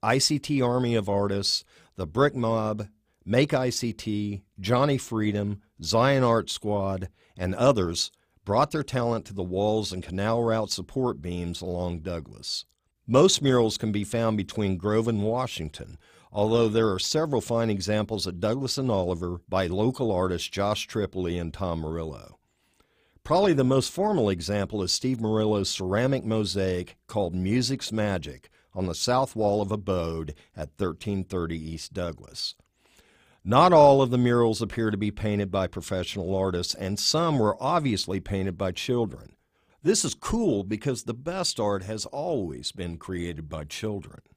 ICT Army of Artists, The Brick Mob, Make ICT, Johnny Freedom, Zion Art Squad, and others brought their talent to the walls and canal route support beams along Douglas. Most murals can be found between Grove and Washington, although there are several fine examples at Douglas and Oliver by local artists Josh Tripoli and Tom Murillo. Probably the most formal example is Steve Murillo's ceramic mosaic called Music's Magic on the south wall of Abode at 1330 East Douglas. Not all of the murals appear to be painted by professional artists, and some were obviously painted by children. This is cool because the best art has always been created by children.